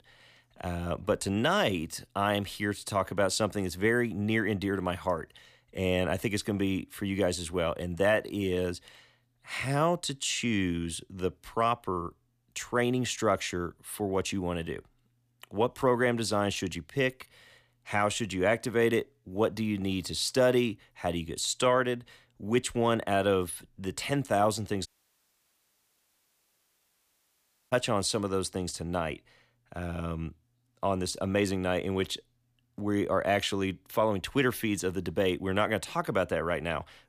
Uh, but tonight, I'm here to talk about something that's very near and dear to my heart. And I think it's going to be for you guys as well. And that is how to choose the proper training structure for what you want to do. What program design should you pick? How should you activate it? What do you need to study? How do you get started? Which one out of the 10,000 things touch on some of those things tonight. Um, on this amazing night, in which we are actually following Twitter feeds of the debate. We're not gonna talk about that right now,